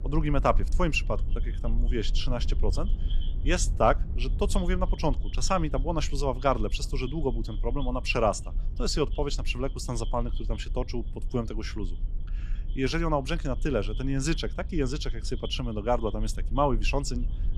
o drugim etapie, w Twoim przypadku, tak jak tam mówiłeś, 13%, jest tak, że to, co mówiłem na początku, czasami ta błona śluzowa w gardle, przez to, że długo był ten problem, ona przerasta. To jest jej odpowiedź na przewlekły stan zapalny, który tam się toczył pod wpływem tego śluzu. I jeżeli ona obrzęknie na tyle, że ten języczek, taki języczek jak sobie patrzymy do gardła, tam jest taki mały, wiszący,